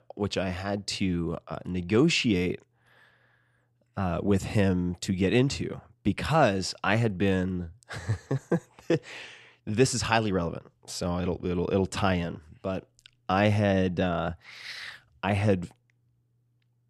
which I had to uh, negotiate uh, with him to get into because I had been. this is highly relevant, so it'll it'll it'll tie in. But I had uh, I had.